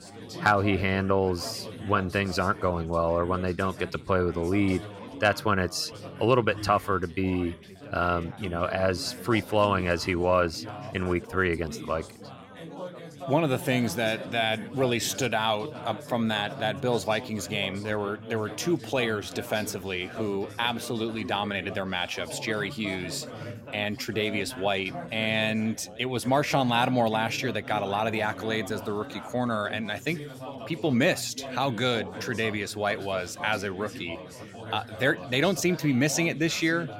how he handles when things aren't going well or when they don't get to play with a lead. That's when it's a little bit tougher to be um, you know, as free-flowing as he was in week three against the Vikings. One of the things that that really stood out up from that, that Bills Vikings game, there were there were two players defensively who absolutely dominated their matchups: Jerry Hughes and Tre'Davious White. And it was Marshawn Lattimore last year that got a lot of the accolades as the rookie corner. And I think people missed how good Tre'Davious White was as a rookie. Uh, they don't seem to be missing it this year.